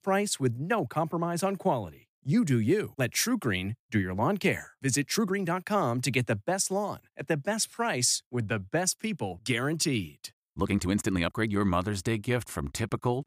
price with no compromise on quality. You do you. Let TrueGreen do your lawn care. Visit truegreen.com to get the best lawn at the best price with the best people guaranteed. Looking to instantly upgrade your Mother's Day gift from typical